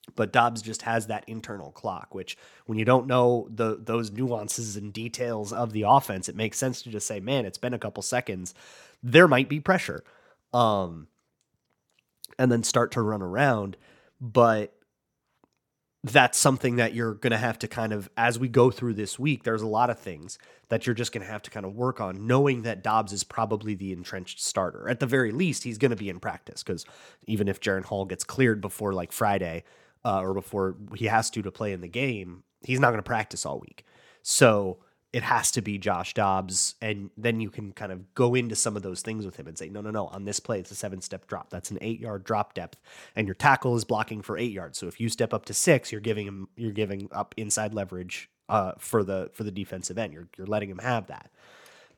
But Dobbs just has that internal clock, which when you don't know the those nuances and details of the offense, it makes sense to just say, man, it's been a couple seconds. There might be pressure. Um, and then start to run around, but that's something that you're going to have to kind of, as we go through this week, there's a lot of things that you're just going to have to kind of work on knowing that Dobbs is probably the entrenched starter at the very least he's going to be in practice. Cause even if Jaron Hall gets cleared before like Friday, uh, or before he has to, to play in the game, he's not going to practice all week. So, it has to be josh dobbs and then you can kind of go into some of those things with him and say no no no on this play it's a seven step drop that's an eight yard drop depth and your tackle is blocking for eight yards so if you step up to six you're giving him you're giving up inside leverage uh, for the for the defensive end you're, you're letting him have that